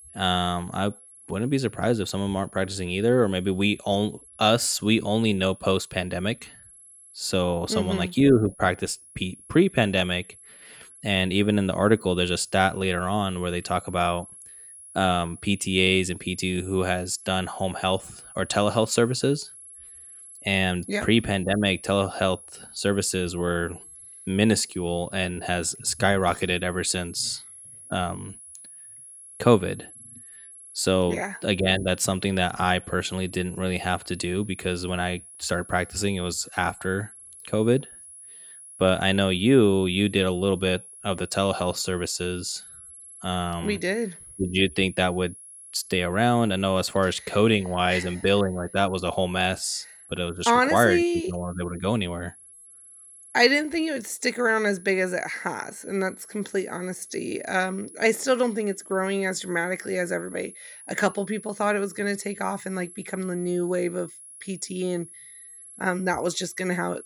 i wouldn't be surprised if some of them aren't practicing either, or maybe we only, us, we only know post-pandemic. so someone mm-hmm. like you who practiced pre-pandemic, and even in the article there's a stat later on where they talk about um, ptas and pt who has done home health or telehealth services, and yeah. pre-pandemic telehealth services were minuscule and has skyrocketed ever since um covid so yeah. again that's something that i personally didn't really have to do because when i started practicing it was after covid but i know you you did a little bit of the telehealth services um we did did you think that would stay around i know as far as coding wise and billing like that was a whole mess but it was just Honestly, required they wouldn't go anywhere I didn't think it would stick around as big as it has, and that's complete honesty. Um, I still don't think it's growing as dramatically as everybody. A couple people thought it was going to take off and like become the new wave of PT, and um, that was just going to how